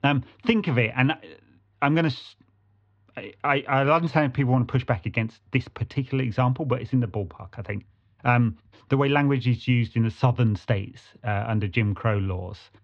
think of it and i'm going to i, I, I understand if people want to push back against this particular example but it's in the ballpark i think um, the way language is used in the southern states uh, under jim crow laws